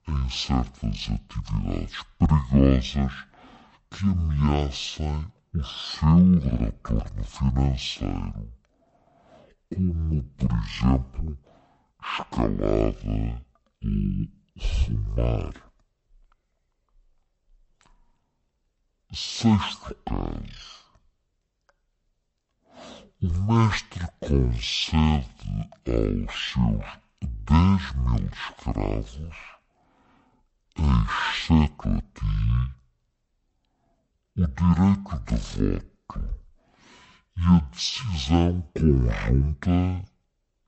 em certas atividades perigosas que ameacem o seu retorno financeiro, como, por exemplo, escalada ou fumar. Sexto caso. O mestre concede aos seus 10 mil escravos, exceto a ti, o direito de voto e a decisão conjunta